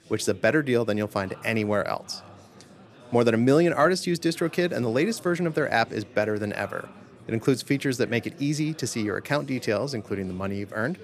which is a better deal than you'll find anywhere else. More than a million artists use DistroKid, and the latest version of their app is better than ever. It includes features that make it easy to see your account details, including the money you've earned,